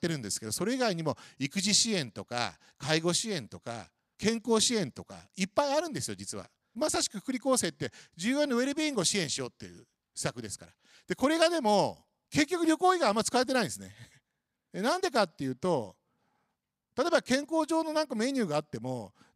るんですけど、それ以外にも育児支援とか、介護支援とか、健康支援とか、いっぱいあるんですよ、実は。まさしく福利厚生って、重要なウェルビーングを支援しようっていう施策ですから。で、これがでも、結局旅行以外あんま使われてないんですね。なんでかっていうと、例えば健康上のなんかメニューがあっても